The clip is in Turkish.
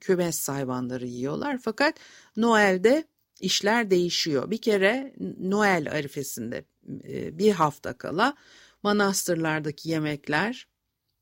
kümes hayvanları yiyorlar. Fakat Noel'de işler değişiyor. Bir kere Noel Arifesinde bir hafta kala manastırlardaki yemekler